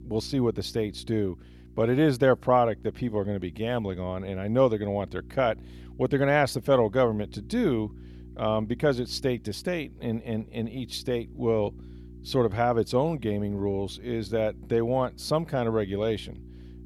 we'll see what the states do. But it is their product that people are going to be gambling on, and I know they're going to want their cut. What they're going to ask the federal government to do, um, because it's state to state, and, and, and each state will sort of have its own gaming rules, is that they want some kind of regulation,